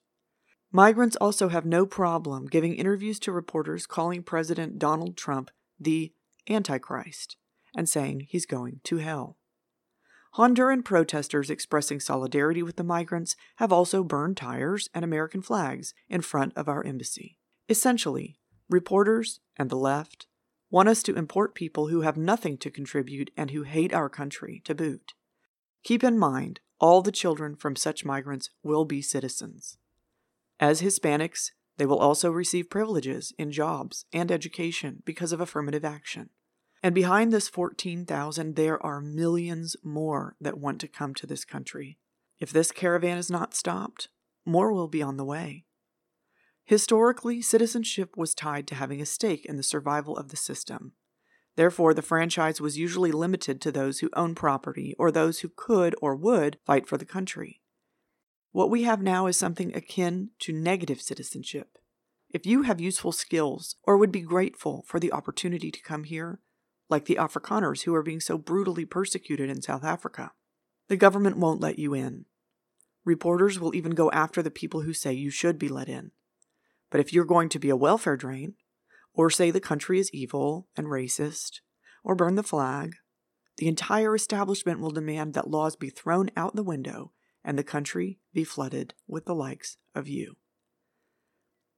Migrants also have no problem giving interviews to reporters calling President Donald Trump. The Antichrist, and saying he's going to hell. Honduran protesters expressing solidarity with the migrants have also burned tires and American flags in front of our embassy. Essentially, reporters and the left want us to import people who have nothing to contribute and who hate our country to boot. Keep in mind, all the children from such migrants will be citizens. As Hispanics, they will also receive privileges in jobs and education because of affirmative action. And behind this 14,000, there are millions more that want to come to this country. If this caravan is not stopped, more will be on the way. Historically, citizenship was tied to having a stake in the survival of the system. Therefore, the franchise was usually limited to those who owned property or those who could or would fight for the country. What we have now is something akin to negative citizenship. If you have useful skills or would be grateful for the opportunity to come here, like the Afrikaners who are being so brutally persecuted in South Africa, the government won't let you in. Reporters will even go after the people who say you should be let in. But if you're going to be a welfare drain, or say the country is evil and racist, or burn the flag, the entire establishment will demand that laws be thrown out the window. And the country be flooded with the likes of you.